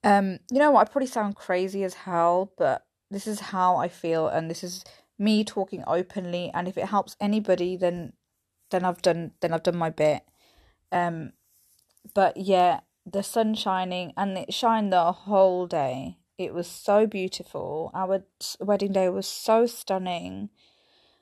um you know what I probably sound crazy as hell but. This is how I feel and this is me talking openly and if it helps anybody then then I've done then I've done my bit. Um but yeah, the sun shining and it shined the whole day. It was so beautiful. Our wedding day was so stunning.